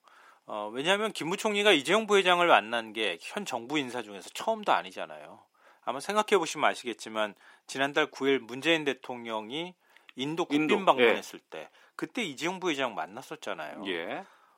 왜냐하면 김부총리가 이재용 부회장을 만난 게현 정부 인사 중에서 처음도 아니잖아요. 아마 생각해 보시면 아시겠지만 지난달 9일 문재인 대통령이 인도국빈 방문했을 때 그때 이재용 부회장 만났었잖아요. 예.